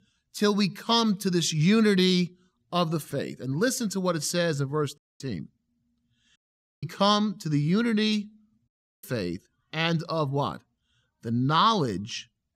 Till we come to this unity of the faith. And listen to what it says in verse 13. we come to the unity faith and of what? The knowledge